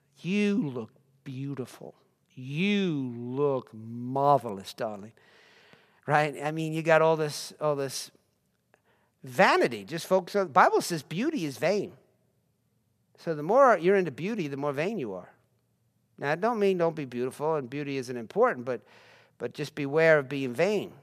You look beautiful. You look marvelous, darling right i mean you got all this all this vanity just focus on the bible says beauty is vain so the more you're into beauty the more vain you are now i don't mean don't be beautiful and beauty isn't important but but just beware of being vain